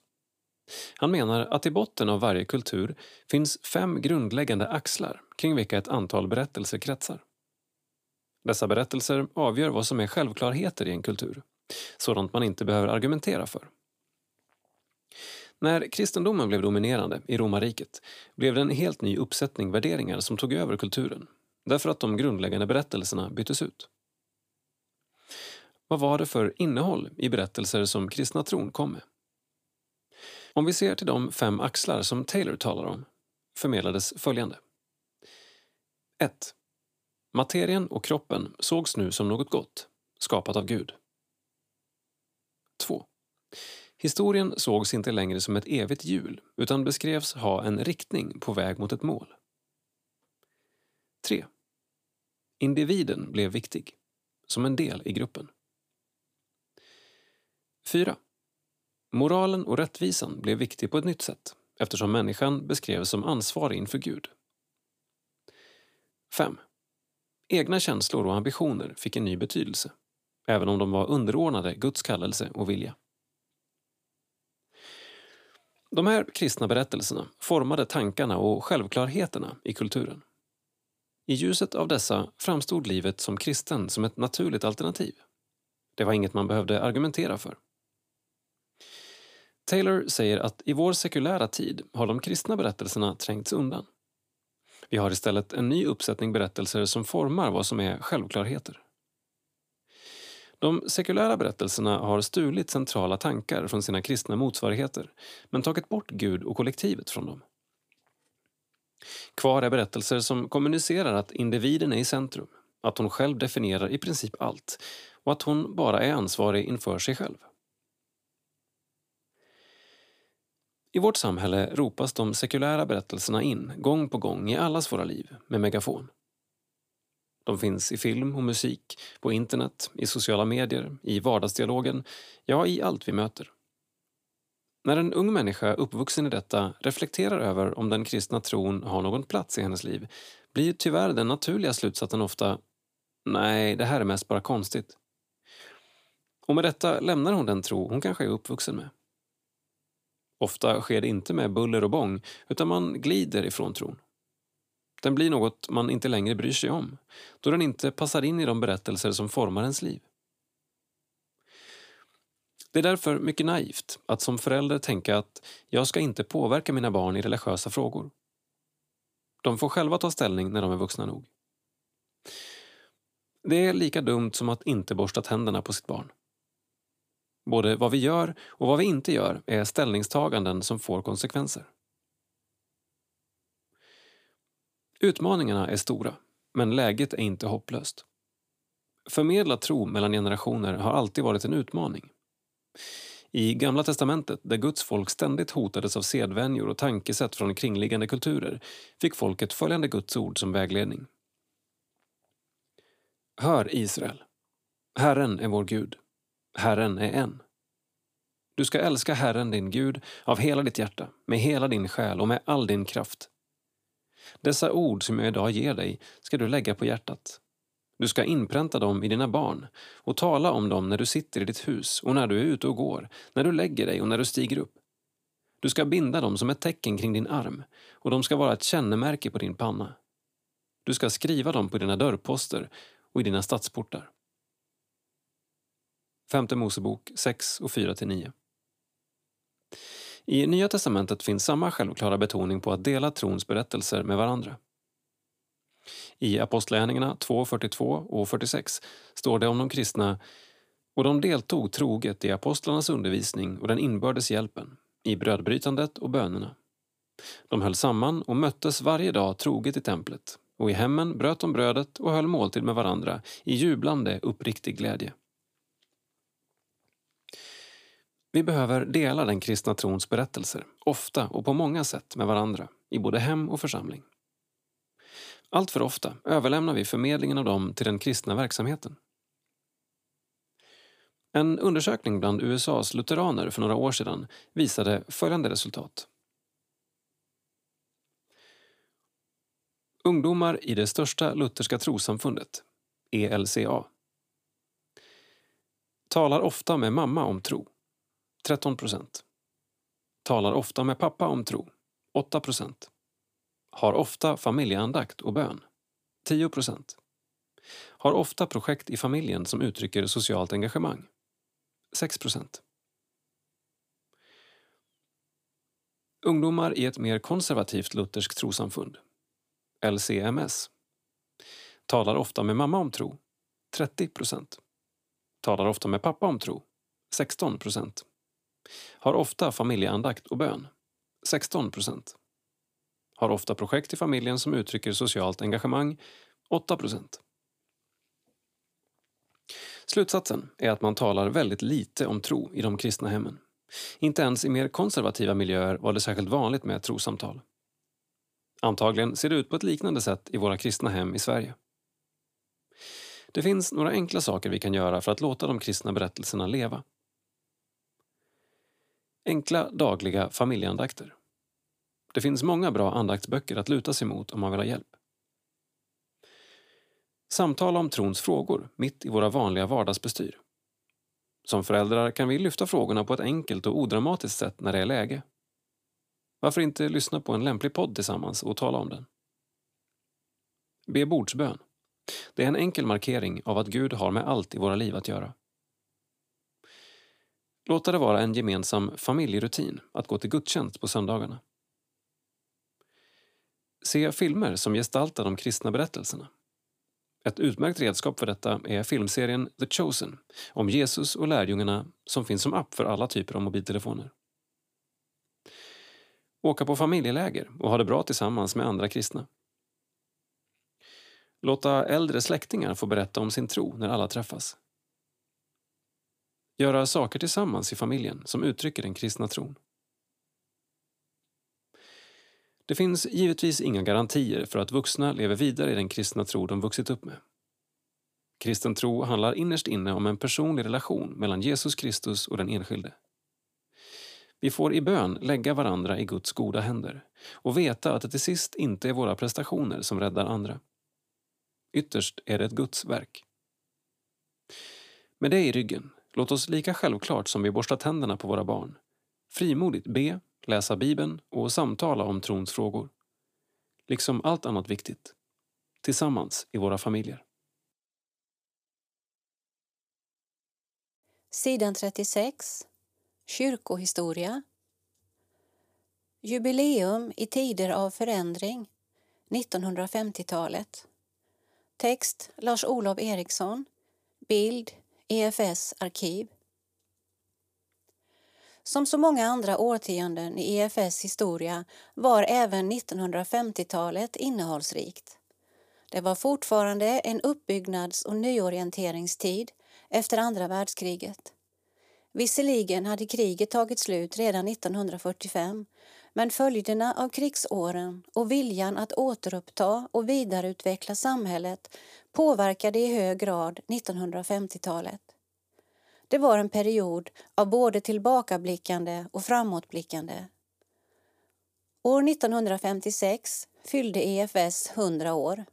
Han menar att i botten av varje kultur finns fem grundläggande axlar kring vilka ett antal berättelser kretsar. Dessa berättelser avgör vad som är självklarheter i en kultur. sådant man inte behöver argumentera för. När kristendomen blev dominerande i Romariket blev det en helt ny uppsättning värderingar som tog över kulturen därför att de grundläggande berättelserna byttes ut. Vad var det för innehåll i berättelser som kristna tron kom med? Om vi ser till de fem axlar som Taylor talar om förmedlades följande. Ett. Materien och kroppen sågs nu som något gott, skapat av Gud. 2. Historien sågs inte längre som ett evigt hjul utan beskrevs ha en riktning på väg mot ett mål. 3. Individen blev viktig, som en del i gruppen. 4. Moralen och rättvisan blev viktig på ett nytt sätt eftersom människan beskrevs som ansvarig inför Gud. 5. Egna känslor och ambitioner fick en ny betydelse även om de var underordnade Guds kallelse och vilja. De här kristna berättelserna formade tankarna och självklarheterna i kulturen. I ljuset av dessa framstod livet som kristen som ett naturligt alternativ. Det var inget man behövde argumentera för. Taylor säger att i vår sekulära tid har de kristna berättelserna trängts undan. Vi har istället en ny uppsättning berättelser som formar vad som är självklarheter. De sekulära berättelserna har stulit centrala tankar från sina kristna motsvarigheter, men tagit bort Gud och kollektivet från dem. Kvar är berättelser som kommunicerar att individen är i centrum, att hon själv definierar i princip allt och att hon bara är ansvarig inför sig själv. I vårt samhälle ropas de sekulära berättelserna in gång på gång i allas våra liv, med megafon. De finns i film och musik, på internet, i sociala medier, i vardagsdialogen, ja, i allt vi möter. När en ung människa, uppvuxen i detta, reflekterar över om den kristna tron har någon plats i hennes liv blir tyvärr den naturliga slutsatsen ofta nej, det här är mest bara konstigt. Och med detta lämnar hon den tro hon kanske är uppvuxen med. Ofta sker det inte med buller och bång, utan man glider ifrån tron. Den blir något man inte längre bryr sig om då den inte passar in i de berättelser som formar ens liv. Det är därför mycket naivt att som förälder tänka att jag ska inte påverka mina barn i religiösa frågor. De får själva ta ställning när de är vuxna nog. Det är lika dumt som att inte borsta tänderna på sitt barn. Både vad vi gör och vad vi inte gör är ställningstaganden som får konsekvenser. Utmaningarna är stora, men läget är inte hopplöst. Förmedla tro mellan generationer har alltid varit en utmaning. I Gamla Testamentet, där Guds folk ständigt hotades av sedvänjor och tankesätt från kringliggande kulturer fick folket följande Guds ord som vägledning. Hör, Israel! Herren är vår Gud. Herren är en. Du ska älska Herren, din Gud, av hela ditt hjärta med hela din själ och med all din kraft. Dessa ord som jag idag ger dig ska du lägga på hjärtat. Du ska inpränta dem i dina barn och tala om dem när du sitter i ditt hus och när du är ute och går, när du lägger dig och när du stiger upp. Du ska binda dem som ett tecken kring din arm och de ska vara ett kännemärke på din panna. Du ska skriva dem på dina dörrposter och i dina stadsportar. Femte mosebok, sex och fyra till nio. I Nya testamentet finns samma självklara betoning på att dela trons berättelser med varandra. I Apostlagärningarna 2.42 och 46 står det om de kristna och de deltog troget i apostlarnas undervisning och den inbördes hjälpen, i brödbrytandet och bönerna. De höll samman och möttes varje dag troget i templet och i hemmen bröt de brödet och höll måltid med varandra i jublande, uppriktig glädje. Vi behöver dela den kristna trons berättelser, ofta och på många sätt med varandra, i både hem och församling. Allt för ofta överlämnar vi förmedlingen av dem till den kristna verksamheten. En undersökning bland USAs lutheraner för några år sedan visade följande resultat. Ungdomar i det största lutherska trosamfundet, ELCA, talar ofta med mamma om tro 13 Talar ofta med pappa om tro. 8 Har ofta familjeandakt och bön. 10 Har ofta projekt i familjen som uttrycker socialt engagemang. 6 Ungdomar i ett mer konservativt lutherskt trosamfund. LCMS Talar ofta med mamma om tro. 30 Talar ofta med pappa om tro. 16 har ofta familjeandakt och bön. 16 Har ofta projekt i familjen som uttrycker socialt engagemang. 8 Slutsatsen är att man talar väldigt lite om tro i de kristna hemmen. Inte ens i mer konservativa miljöer var det särskilt vanligt med trosamtal. Antagligen ser det ut på ett liknande sätt i våra kristna hem i Sverige. Det finns några enkla saker vi kan göra för att låta de kristna berättelserna leva. Enkla, dagliga familjeandakter. Det finns många bra andaktsböcker att luta sig mot om man vill ha hjälp. Samtala om trons frågor mitt i våra vanliga vardagsbestyr. Som föräldrar kan vi lyfta frågorna på ett enkelt och odramatiskt sätt när det är läge. Varför inte lyssna på en lämplig podd tillsammans och tala om den? Be bordsbön. Det är en enkel markering av att Gud har med allt i våra liv att göra. Låta det vara en gemensam familjerutin att gå till gudstjänst på söndagarna. Se filmer som gestaltar de kristna berättelserna. Ett utmärkt redskap för detta är filmserien The Chosen om Jesus och lärjungarna, som finns som app för alla typer av mobiltelefoner. Åka på familjeläger och ha det bra tillsammans med andra kristna. Låta äldre släktingar få berätta om sin tro när alla träffas. Göra saker tillsammans i familjen som uttrycker den kristna tron. Det finns givetvis inga garantier för att vuxna lever vidare i den kristna tro de vuxit upp med. Kristen tro handlar innerst inne om en personlig relation mellan Jesus Kristus och den enskilde. Vi får i bön lägga varandra i Guds goda händer och veta att det till sist inte är våra prestationer som räddar andra. Ytterst är det ett Guds verk. Med det är i ryggen Låt oss lika självklart som vi borstar tänderna på våra barn frimodigt be, läsa Bibeln och samtala om tronsfrågor. Liksom allt annat viktigt, tillsammans i våra familjer. Sidan 36. Kyrkohistoria. Jubileum i tider av förändring, 1950-talet. Text, lars Olav Eriksson. Bild, EFS arkiv Som så många andra årtionden i EFS historia var även 1950-talet innehållsrikt. Det var fortfarande en uppbyggnads och nyorienteringstid efter andra världskriget. Visserligen hade kriget tagit slut redan 1945 men följderna av krigsåren och viljan att återuppta och vidareutveckla samhället påverkade i hög grad 1950-talet. Det var en period av både tillbakablickande och framåtblickande. År 1956 fyllde EFS hundra år.